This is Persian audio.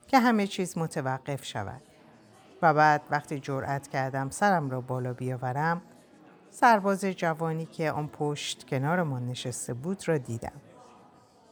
که همه چیز متوقف شود. و بعد وقتی جرأت کردم سرم را بالا بیاورم سرباز جوانی که آن پشت کنار ما نشسته بود را دیدم.